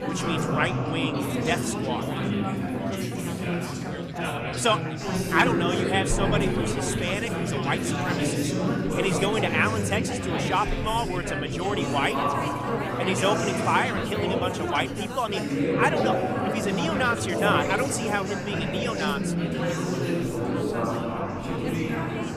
which means right wing death squad. So I don't know, you have somebody who's Hispanic who's a white supremacist, and he's going to Allen, Texas to a shopping mall where it's a majority white. And he's opening fire and killing a bunch of white people. I mean, I don't know. If he's a neo Nazi or not, I don't see how him being a neo Nazi,